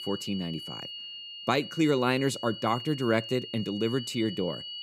$14.95 bite clear aligners are doctor directed and delivered to your door